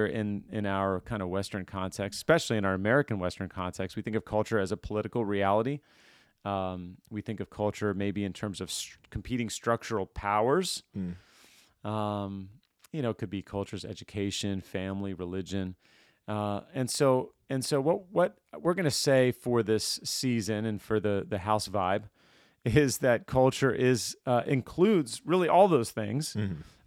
in, in our kind of Western context, especially in our American Western context, we think of culture as a political reality. Um, we think of culture maybe in terms of st- competing structural powers. Mm. Um, you know, it could be cultures, education, family, religion. Uh, and, so, and so, what, what we're going to say for this season and for the, the house vibe is that culture is uh, includes really all those things